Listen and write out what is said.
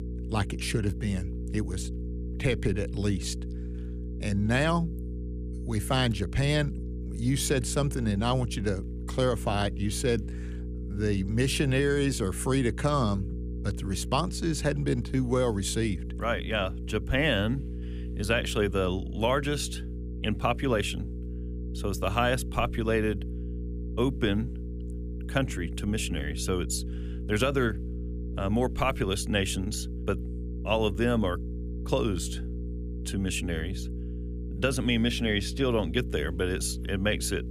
like it should have been, it was tepid at least. And now we find Japan. You said something, and I want you to clarify it. You said the missionaries are free to come, but the responses hadn't been too well received. Right? Yeah, Japan is actually the largest in population, so it's the highest populated open country to missionaries. So it's there's other uh, more populous nations, but all of them are closed to missionaries. Doesn't mean missionaries still don't get there, but it's it makes it